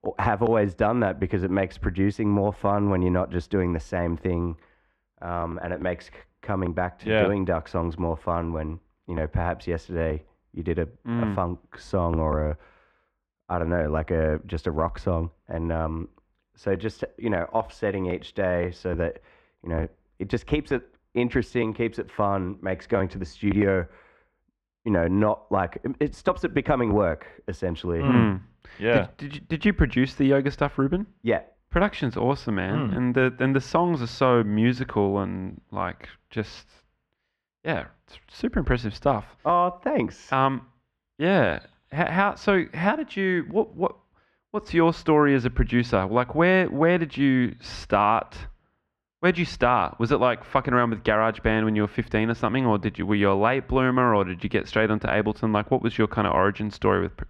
have always done that because it makes producing more fun when you're not just doing the same thing um, and it makes c- coming back to yeah. doing duck songs more fun when you know perhaps yesterday you did a, mm. a funk song or a I don't know like a just a rock song and um so just you know offsetting each day so that you know it just keeps it interesting keeps it fun makes going to the studio you know not like it stops it becoming work essentially mm. yeah did, did, you, did you produce the yoga stuff ruben yeah production's awesome man mm. and the and the songs are so musical and like just yeah it's super impressive stuff oh thanks um yeah H- how so how did you what what what's your story as a producer like where where did you start where'd you start was it like fucking around with garage band when you were 15 or something or did you were you a late bloomer or did you get straight onto ableton like what was your kind of origin story with p-